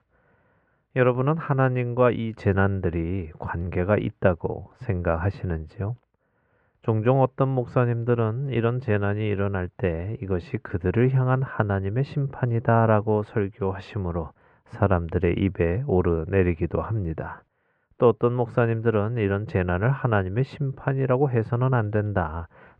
여러분은 하나님과 이 재난들이 관계가 있다고 생각하시는지요? 종종 어떤 목사님들은 이런 재난이 일어날 때 이것이 그들을 향한 하나님의 심판이다라고 설교하시므로 사람들의 입에 오르내리기도 합니다. 또 어떤 목사님들은 이런 재난을 하나님의 심판이라고 해서는 안 된다.